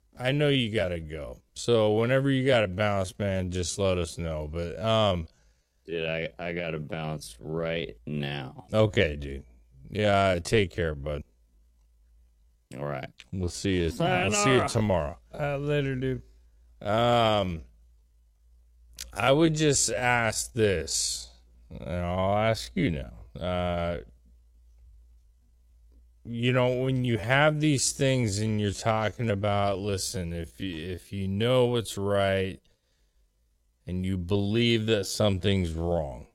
I I know you gotta go. So whenever you gotta bounce, man, just let us know. But um Dude, I, I gotta bounce right now. Okay, dude. Yeah, take care, bud. All right. We'll see you, later I'll see you tomorrow. Right, later, dude. Um, I would just ask this, and I'll ask you now. Uh, you know, when you have these things and you're talking about, listen, if you, if you know what's right and you believe that something's wrong,